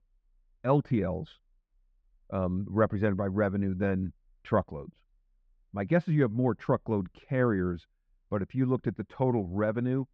LTLs um, represented by revenue than truckloads. My guess is you have more truckload carriers, but if you looked at the total revenue